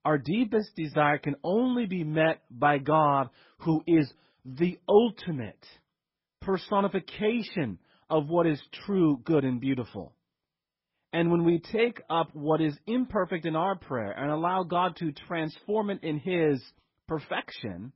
our deepest desire can only be met by God, who is the ultimate personification of what is true, good, and beautiful. And when we take up what is imperfect in our prayer and allow God to transform it in His perfection,